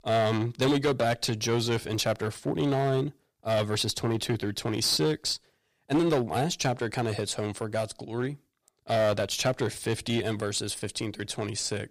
Mm-hmm. Um, then we go back to Joseph in chapter 49, uh, verses 22 through 26. And then the last chapter kind of hits home for God's glory. Uh, that's chapter 50 and verses 15 through